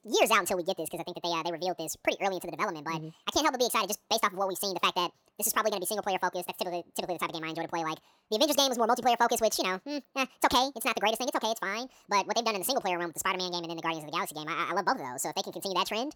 years out until we get this because i think that they uh they revealed this pretty early into the development but mm-hmm. i can't help but be excited just based off of what we've seen the fact that this is probably going to be single player focused that's typically typically the type of game I enjoy to play like the Avengers game was more multiplayer focused, which, you know, hmm, eh, it's okay. It's not the greatest thing. It's okay. It's fine. But what they've done in the single player realm with the Spider Man game and then the Guardians of the Galaxy game, I, I love both of those. So if they can continue that trend,